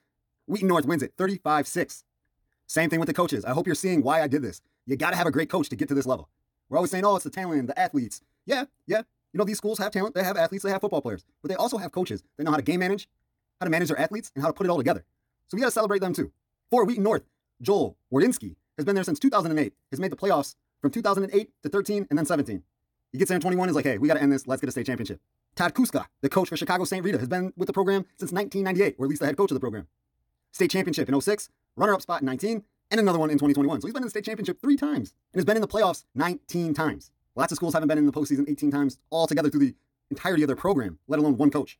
Wheaton North wins it 35-6. Same thing with the coaches. I hope you're seeing why I did this. You gotta have a great coach to get to this level. We're always saying, oh, it's the talent, the athletes. Yeah, yeah. You know, these schools have talent, they have athletes, they have football players. But they also have coaches that know how to game manage, how to manage their athletes, and how to put it all together. So we got to celebrate them too. For Wheaton North, Joel Wordinski has been there since 2008. Has made the playoffs from 2008 to 13, and then 17. He gets there in 21. And is like, hey, we got to end this. Let's get a state championship. Todd Kuska. The coach for Chicago St. Rita has been with the program since 1998 or at least the head coach of the program. State championship in 06, runner-up spot in 19, and another one in 2021. So he's been in the state championship 3 times and has been in the playoffs 19 times. Lots of schools haven't been in the postseason 18 times altogether through the entirety of their program, let alone one coach.